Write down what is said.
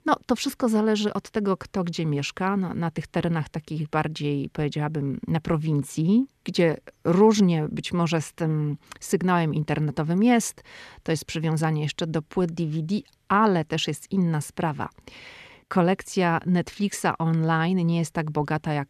No, to wszystko zależy od tego, kto gdzie mieszka. No, na tych terenach, takich bardziej powiedziałabym na prowincji, gdzie różnie być może z tym sygnałem internetowym jest, to jest przywiązanie jeszcze do płyt DVD, ale też jest inna sprawa. Kolekcja Netflixa online nie jest tak bogata jak